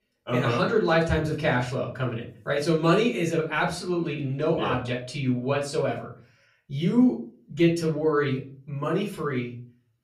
uh-huh. And a hundred lifetimes of cash flow coming in, right? So money is absolutely no yeah. object to you whatsoever. You get to worry money-free,